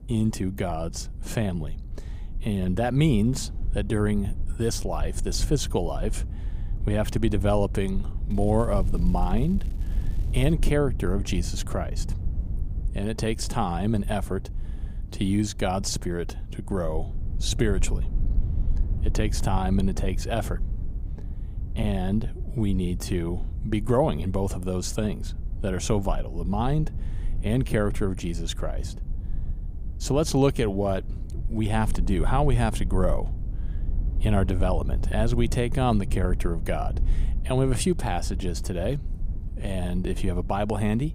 into god 's family, and that means that during this life this physical life we have to be developing more of the mind and character of Jesus Christ and it takes time and effort to use God's spirit to grow spiritually it takes time and it takes effort and we need to be growing in both of those things that are so vital the mind and character of Jesus Christ so let's look at what we have to do how we have to grow in our development, as we take on the character of God. And we have a few passages today. And if you have a Bible handy, it'd